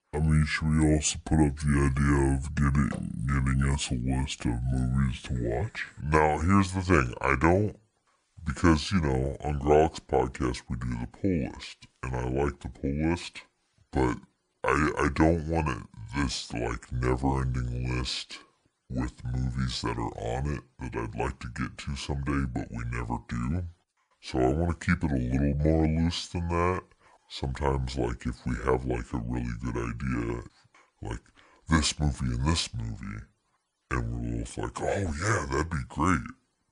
I mean, should we also put up the idea of getting getting us a list of movies to watch? Now, here's the thing. I don't because you know on Galax Podcast we do the poll list and I like the poll list, but I I don't want it this like never ending list with movies that are on it that I'd like to get to someday, but we never do. So I want to keep it a little more loose than that. Sometimes like if we have like a really good idea like this movie and this movie, and we're both like, oh yeah, that'd be great.